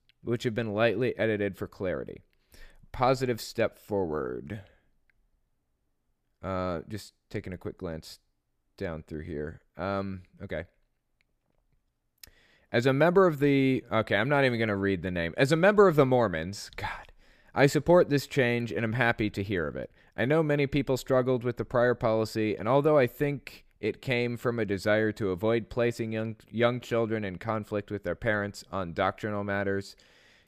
which have been lightly edited for clarity. Positive step forward. Uh, just taking a quick glance down through here. Um, okay. As a member of the okay, I'm not even going to read the name. As a member of the Mormons, God, I support this change and I'm happy to hear of it. I know many people struggled with the prior policy, and although I think it came from a desire to avoid placing young, young children in conflict with their parents on doctrinal matters,